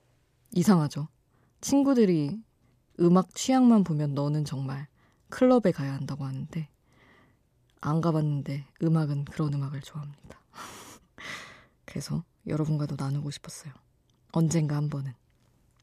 이상하죠? 친구들이 음악 취향만 보면 너는 정말 클럽에 가야 한다고 하는데 안 가봤는데 음악은 그런 음악을 좋아합니다. 그래서 여러분과도 나누고 싶었어요. 언젠가 한 번은.